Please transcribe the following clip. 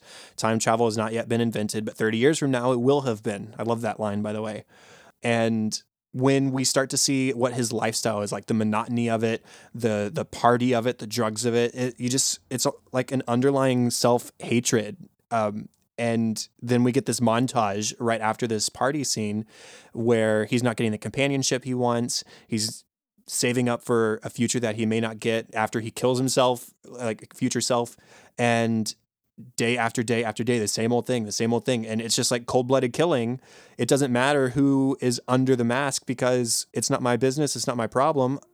time travel has not yet been invented but 30 years from now it will have been i love that line by the way and when we start to see what his lifestyle is like the monotony of it the the party of it the drugs of it, it you just it's like an underlying self-hatred um and then we get this montage right after this party scene where he's not getting the companionship he wants he's saving up for a future that he may not get after he kills himself like future self and day after day after day the same old thing the same old thing and it's just like cold-blooded killing it doesn't matter who is under the mask because it's not my business it's not my problem